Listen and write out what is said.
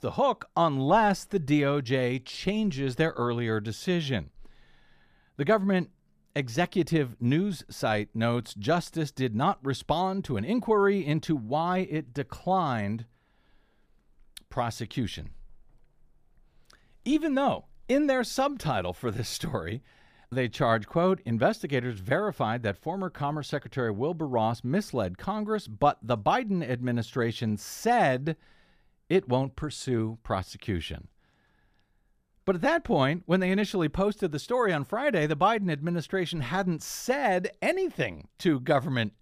the hook unless the DOJ changes their earlier decision. The government executive news site notes justice did not respond to an inquiry into why it declined prosecution even though in their subtitle for this story they charge quote investigators verified that former commerce secretary wilbur ross misled congress but the biden administration said it won't pursue prosecution but at that point when they initially posted the story on friday the biden administration hadn't said anything to government